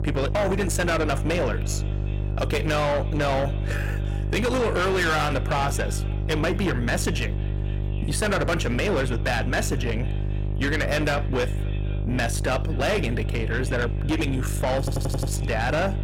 people are like, oh, we didn't send out enough mailers. Okay, no, no. Think a little earlier on in the process. It might be your messaging. You send out a bunch of mailers with bad messaging. You're going to end up with messed up lag indicators that are giving you false data